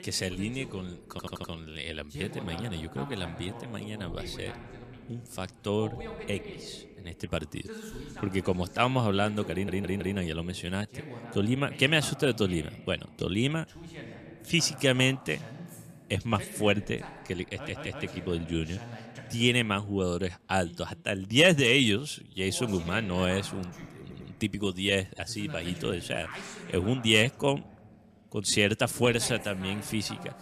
que se alinee con, con el ambiente de mañana. Yo creo que el ambiente de mañana va a ser un factor X en este partido. Porque, como estábamos hablando, Karina, ya lo mencionaste, Tolima, ¿qué me asusta de Tolima? Bueno, Tolima físicamente es más fuerte que este equipo del Junior. Tiene más jugadores altos. Hasta el 10 de ellos, Jason Guzmán no es un, un típico 10 así bajito de o sea. Es un 10 con, con cierta fuerza también física.